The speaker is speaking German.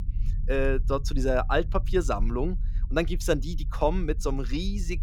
äh, dort zu dieser Altpapiersammlung. Und dann gibt es dann die, die kommen mit so einem